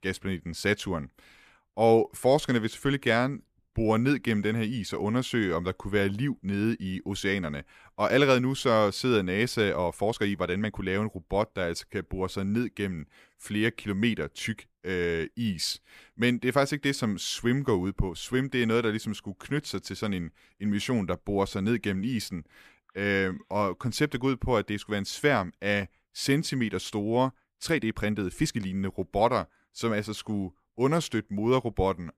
gasplaneten Saturn. Og forskerne vil selvfølgelig gerne borer ned gennem den her is og undersøge, om der kunne være liv nede i oceanerne. Og allerede nu så sidder NASA og forsker i, hvordan man kunne lave en robot, der altså kan bore sig ned gennem flere kilometer tyk øh, is. Men det er faktisk ikke det, som SWIM går ud på. SWIM, det er noget, der ligesom skulle knytte sig til sådan en, en mission, der borer sig ned gennem isen. Øh, og konceptet går ud på, at det skulle være en sværm af centimeter store, 3D-printede fiskelignende robotter, som altså skulle understøtte moderrobotten